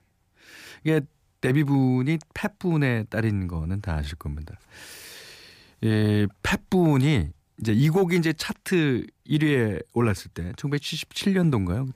데뷔 분이 팻 분의 딸인 거는 다 아실 겁니다. 이패 분이 이제 이 곡이 이제 차트 1위에 올랐을 때, 1977년도인가요?